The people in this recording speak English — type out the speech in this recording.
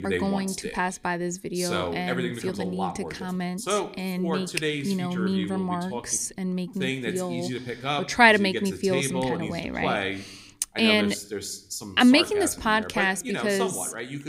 are going to pass by this video and feel the need to comment and make, you know, mean remarks and make me feel or try to make me feel some kind of way, right? And I'm making this podcast because